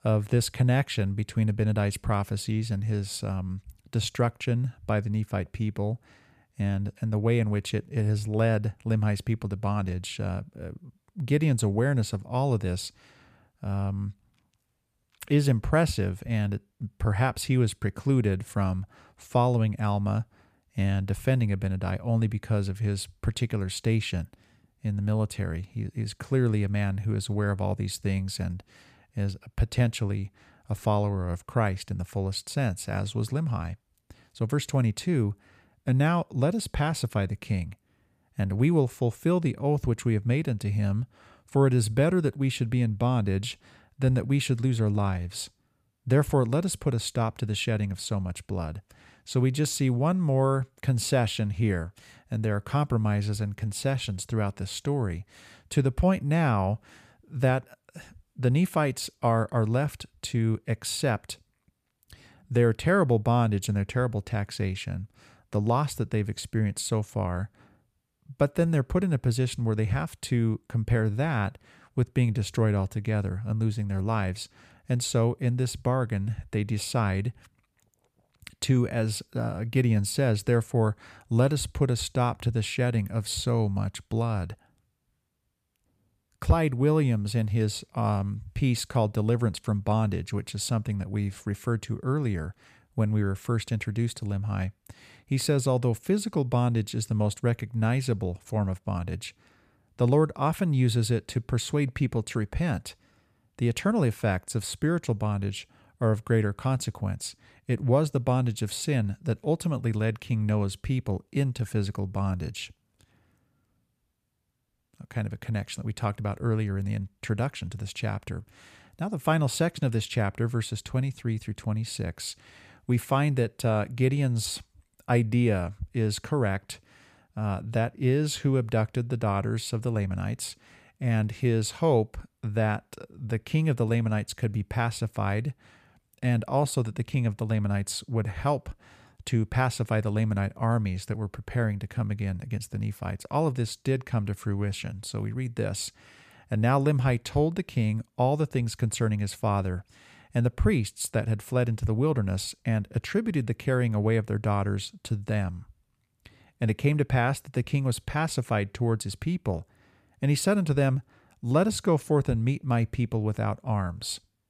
of this connection between Abinadi's prophecies and his um, destruction by the Nephite people and and the way in which it, it has led Limhi's people to bondage. Uh, Gideon's awareness of all of this. Um, is impressive, and perhaps he was precluded from following Alma and defending Abinadi only because of his particular station in the military. He is clearly a man who is aware of all these things and is potentially a follower of Christ in the fullest sense, as was Limhi. So, verse 22 And now let us pacify the king, and we will fulfill the oath which we have made unto him, for it is better that we should be in bondage. Than that we should lose our lives. Therefore, let us put a stop to the shedding of so much blood. So we just see one more concession here, and there are compromises and concessions throughout this story, to the point now that the Nephites are are left to accept their terrible bondage and their terrible taxation, the loss that they've experienced so far. But then they're put in a position where they have to compare that. With being destroyed altogether and losing their lives. And so, in this bargain, they decide to, as Gideon says, therefore, let us put a stop to the shedding of so much blood. Clyde Williams, in his um, piece called Deliverance from Bondage, which is something that we've referred to earlier when we were first introduced to Limhi, he says, although physical bondage is the most recognizable form of bondage, the lord often uses it to persuade people to repent the eternal effects of spiritual bondage are of greater consequence it was the bondage of sin that ultimately led king noah's people into physical bondage a kind of a connection that we talked about earlier in the introduction to this chapter now the final section of this chapter verses 23 through 26 we find that uh, gideon's idea is correct uh, that is who abducted the daughters of the Lamanites, and his hope that the king of the Lamanites could be pacified, and also that the king of the Lamanites would help to pacify the Lamanite armies that were preparing to come again against the Nephites. All of this did come to fruition. So we read this. And now Limhi told the king all the things concerning his father and the priests that had fled into the wilderness, and attributed the carrying away of their daughters to them. And it came to pass that the king was pacified towards his people, and he said unto them, Let us go forth and meet my people without arms.